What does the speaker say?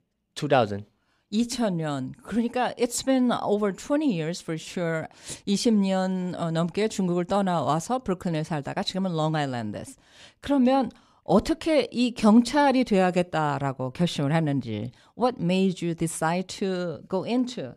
2 0 0 0년 그러니까 it's been over twenty years for sure. 2 0년 넘게 중국을 떠나 와서 브루클린에 살다가 지금은 롱아일랜드스. 그러면 어떻게 이 경찰이 되겠다라고 결심을 했는지. What made you decide to go into